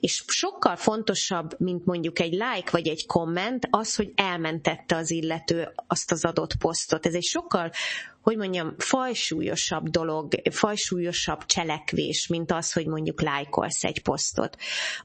És sokkal fontosabb, mint mondjuk egy like vagy egy komment, az, hogy elmentette az illető azt az adott posztot. Ez egy sokkal hogy mondjam, fajsúlyosabb dolog, fajsúlyosabb cselekvés, mint az, hogy mondjuk lájkolsz egy posztot.